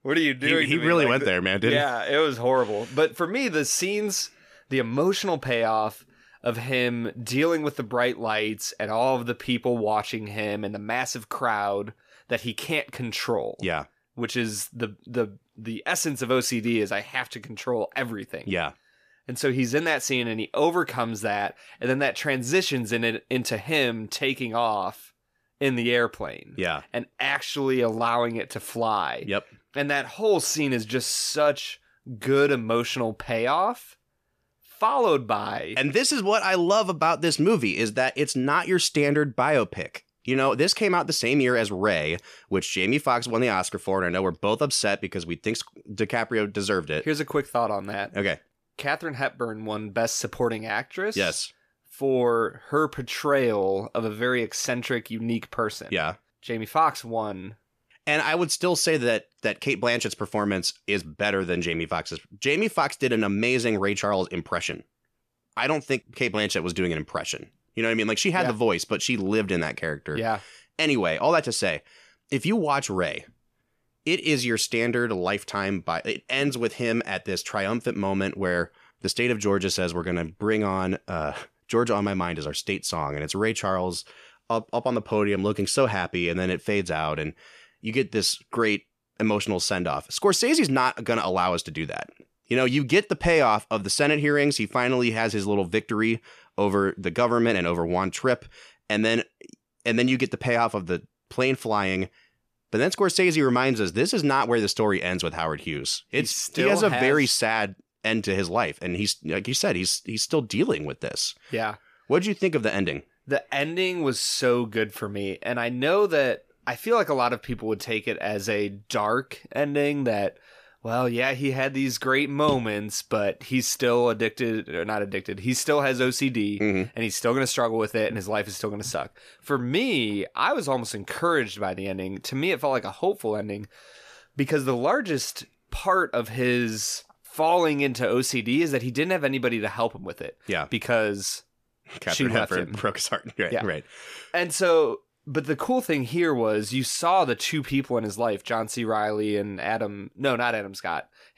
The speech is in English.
What are you doing? He, he really like went this? there, man, did Yeah, he? it was horrible. But for me, the scenes, the emotional payoff of him dealing with the bright lights and all of the people watching him and the massive crowd that he can't control. Yeah. Which is the the, the essence of O C D is I have to control everything. Yeah. And so he's in that scene, and he overcomes that, and then that transitions in it into him taking off in the airplane, yeah, and actually allowing it to fly. Yep. And that whole scene is just such good emotional payoff, followed by. And this is what I love about this movie is that it's not your standard biopic. You know, this came out the same year as Ray, which Jamie Foxx won the Oscar for, and I know we're both upset because we think DiCaprio deserved it. Here's a quick thought on that. Okay. Catherine Hepburn won Best Supporting Actress. Yes, for her portrayal of a very eccentric, unique person. Yeah. Jamie Foxx won. And I would still say that that Kate Blanchett's performance is better than Jamie Foxx's. Jamie Foxx did an amazing Ray Charles impression. I don't think Kate Blanchett was doing an impression. You know what I mean? Like she had yeah. the voice, but she lived in that character. Yeah. Anyway, all that to say, if you watch Ray. It is your standard lifetime buy- it ends with him at this triumphant moment where the state of Georgia says, We're gonna bring on uh, Georgia on my mind is our state song, and it's Ray Charles up, up on the podium looking so happy, and then it fades out, and you get this great emotional send-off. Scorsese's not gonna allow us to do that. You know, you get the payoff of the Senate hearings, he finally has his little victory over the government and over Juan Trip, and then and then you get the payoff of the plane flying. But then Scorsese reminds us, this is not where the story ends with Howard Hughes. It's he still he has, has a very sad end to his life. And he's like you said, he's he's still dealing with this. Yeah. What did you think of the ending? The ending was so good for me. And I know that I feel like a lot of people would take it as a dark ending that well, yeah, he had these great moments, but he's still addicted or not addicted. He still has OCD, mm-hmm. and he's still going to struggle with it, and his life is still going to suck. For me, I was almost encouraged by the ending. To me, it felt like a hopeful ending because the largest part of his falling into OCD is that he didn't have anybody to help him with it. Yeah, because Captain she left him. broke his heart. right, yeah, right, and so. But the cool thing here was you saw the two people in his life, John C. Riley and Adam no, not Adam Scott,